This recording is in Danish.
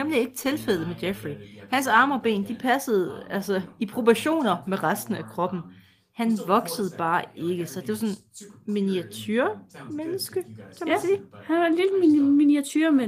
ikke tilfældet med Jeffrey. Hans arme og ben, de passede altså i proportioner med resten af kroppen. Han voksede bare ikke, så det var sådan en miniatyrmenneske, kan man ja. sige. han var en lille mini-